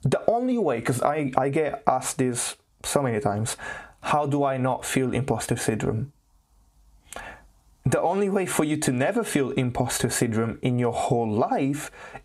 The only way, because I, I get asked this so many times, how do I not feel imposter syndrome? The only way for you to never feel imposter syndrome in your whole life